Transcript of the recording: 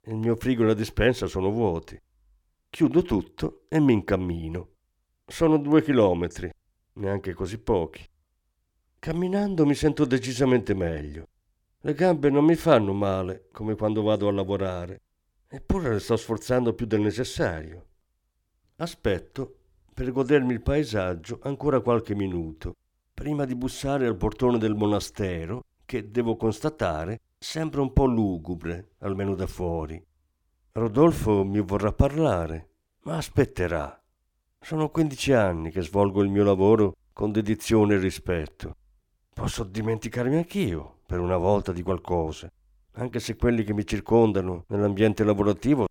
Il mio frigo e la dispensa sono vuoti. Chiudo tutto e mi incammino. Sono due chilometri, neanche così pochi. Camminando mi sento decisamente meglio. Le gambe non mi fanno male come quando vado a lavorare, eppure le sto sforzando più del necessario. Aspetto, per godermi il paesaggio, ancora qualche minuto, prima di bussare al portone del monastero, che devo constatare sembra un po' lugubre, almeno da fuori. Rodolfo mi vorrà parlare, ma aspetterà. Sono quindici anni che svolgo il mio lavoro con dedizione e rispetto. Posso dimenticarmi anch'io, per una volta, di qualcosa, anche se quelli che mi circondano nell'ambiente lavorativo